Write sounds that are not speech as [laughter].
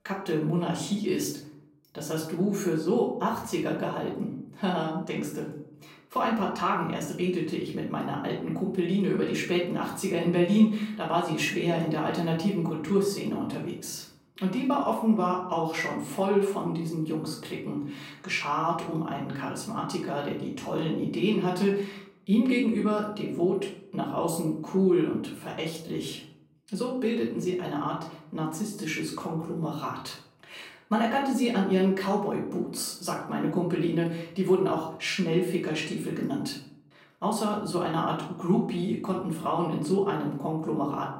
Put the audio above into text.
Monarchie ist, das hast du für so 80er gehalten. Haha, [laughs] denkste. Vor ein paar Tagen erst redete ich mit meiner alten Kumpeline über die späten 80er in Berlin, da war sie schwer in der alternativen Kulturszene unterwegs. Und die war offenbar auch schon voll von diesen Jungsklicken, geschart um einen Charismatiker, der die tollen Ideen hatte, ihm gegenüber devot nach außen cool und verächtlich. So bildeten sie eine Art narzisstisches Konglomerat. Man erkannte sie an ihren Cowboy-Boots, sagt meine Kumpeline. Die wurden auch Schnellfickerstiefel genannt. Außer so einer Art Groupie konnten Frauen in so einem Konglomerat